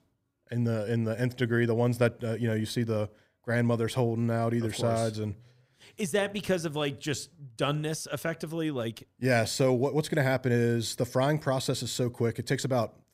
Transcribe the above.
in the in the nth degree. The ones that uh, you know you see the grandmothers holding out either of sides and. Is that because of like just doneness, effectively? Like, yeah. So what, what's going to happen is the frying process is so quick; it takes about